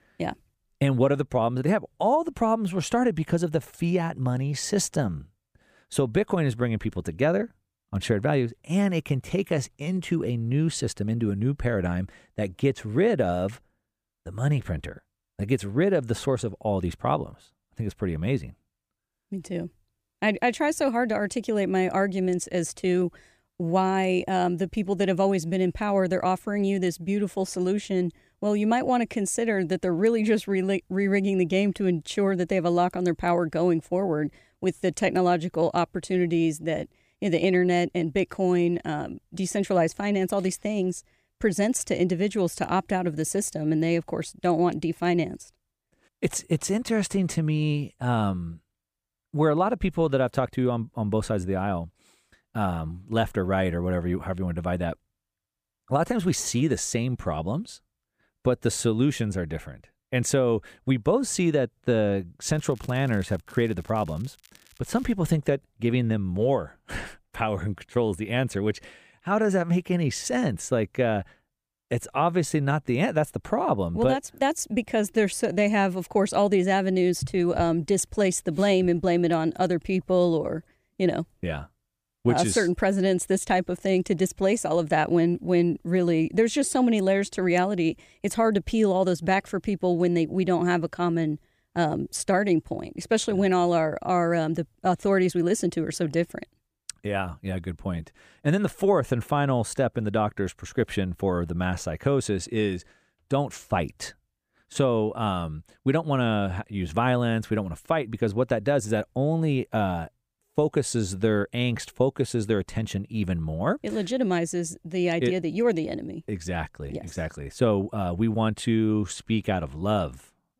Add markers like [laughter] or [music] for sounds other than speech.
Yeah. And what are the problems that they have? All the problems were started because of the fiat money system. So Bitcoin is bringing people together on shared values and it can take us into a new system, into a new paradigm that gets rid of the money printer, that gets rid of the source of all these problems. I think it's pretty amazing. Me too. I I try so hard to articulate my arguments as to why um, the people that have always been in power—they're offering you this beautiful solution. Well, you might want to consider that they're really just re-rigging the game to ensure that they have a lock on their power going forward. With the technological opportunities that you know, the internet and Bitcoin, um, decentralized finance—all these things—presents to individuals to opt out of the system, and they, of course, don't want definanced. It's it's interesting to me um, where a lot of people that I've talked to on on both sides of the aisle. Um, left or right or whatever, you, however you want to divide that. A lot of times we see the same problems, but the solutions are different. And so we both see that the central planners have created the problems, but some people think that giving them more [laughs] power and control is the answer, which how does that make any sense? Like uh, it's obviously not the end. An- that's the problem. Well, but... that's, that's because so, they have, of course, all these avenues to um, displace the blame and blame it on other people or, you know. Yeah. Uh, is, certain presidents, this type of thing, to displace all of that when, when really, there's just so many layers to reality. It's hard to peel all those back for people when they we don't have a common um, starting point, especially yeah. when all our our um, the authorities we listen to are so different. Yeah, yeah, good point. And then the fourth and final step in the doctor's prescription for the mass psychosis is don't fight. So um, we don't want to use violence. We don't want to fight because what that does is that only. Uh, Focuses their angst, focuses their attention even more. It legitimizes the idea it, that you're the enemy. Exactly. Yes. Exactly. So uh, we want to speak out of love,